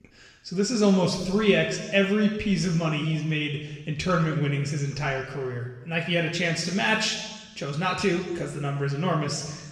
So this is almost 3x every piece of money he's made in tournament winnings his entire career. Nike had a chance to match, chose not to because the number is enormous.